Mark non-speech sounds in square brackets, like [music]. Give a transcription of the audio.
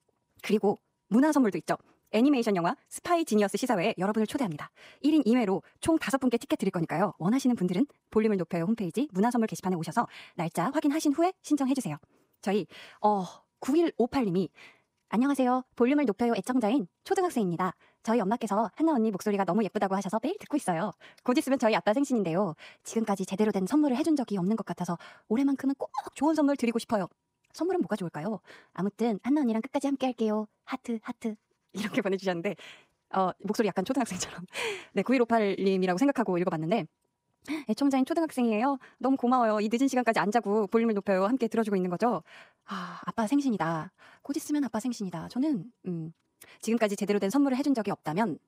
그리고 문화 선물도 있죠. 애니메이션 영화 스파이 지니어스 시사회에 여러분을 초대합니다. 1인 2회로 총 5분께 티켓 드릴 거니까요. 원하시는 분들은 볼륨을 높여요 홈페이지 문화선물 게시판에 오셔서 날짜 확인하신 후에 신청해 주세요. 저희, 어, 9158님이 안녕하세요. 볼륨을 높여요 애청자인 초등학생입니다. 저희 엄마께서 한나 언니 목소리가 너무 예쁘다고 하셔서 매일 듣고 있어요. 곧 있으면 저희 아빠 생신인데요. 지금까지 제대로 된 선물을 해준 적이 없는 것 같아서 올해만큼은 꼭 좋은 선물 드리고 싶어요. 선물은 뭐가 좋을까요? 아무튼, 한나 언니랑 끝까지 함께 할게요. 하트, 하트. 이렇게 보내주셨는데, 어, 목소리 약간 초등학생처럼. [laughs] 네 (9158) 님이라고 생각하고 읽어봤는데 애청자인 초등학생이에요 너무 고마워요 이 늦은 시간까지 안 자고 볼륨을 높여요 함께 들어주고 있는 거죠 아 아빠 생신이다 곧 있으면 아빠 생신이다 저는 음~ 지금까지 제대로 된 선물을 해준 적이 없다면